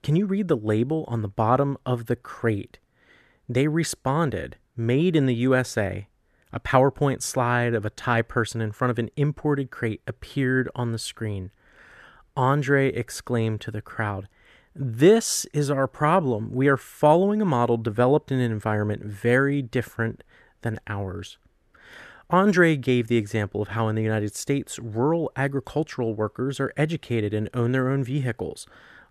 Can you read the label on the bottom of the crate? They responded, Made in the USA. A PowerPoint slide of a Thai person in front of an imported crate appeared on the screen. Andre exclaimed to the crowd, This is our problem. We are following a model developed in an environment very different than ours. Andre gave the example of how in the United States rural agricultural workers are educated and own their own vehicles.